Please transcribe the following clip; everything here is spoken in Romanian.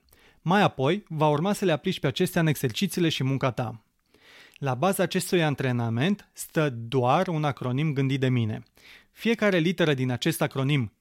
Mai apoi va urma să le aplici pe acestea în exercițiile și munca ta. La baza acestui antrenament stă doar un acronim gândit de mine. Fiecare literă din acest acronim